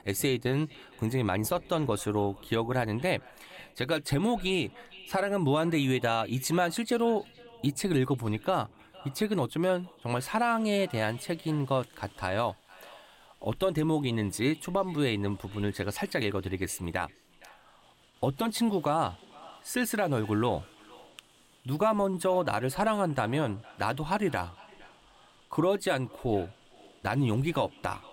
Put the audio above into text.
에세이든 굉장히 많이 썼던 것으로 기억을 하는데, 제가 제목이 사랑은 무한대 이외다이지만 실제로 이 책을 읽어보니까 이 책은 어쩌면 정말 사랑에 대한 책인 것 같아요. 어떤 대목이 있는지 초반부에 있는 부분을 제가 살짝 읽어드리겠습니다. 어떤 친구가 쓸쓸한 얼굴로 누가 먼저 나를 사랑한다면 나도 하리라. 그러지 않고 나는 용기가 없다.